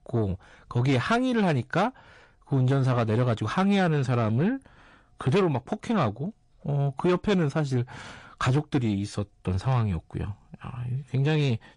거기에 항의를 하니까 그 운전사가 내려가지고 항의하는 사람을 그대로 막 폭행하고 어~ 그 옆에는 사실 가족들이 있었던 상황이었고요. 굉장히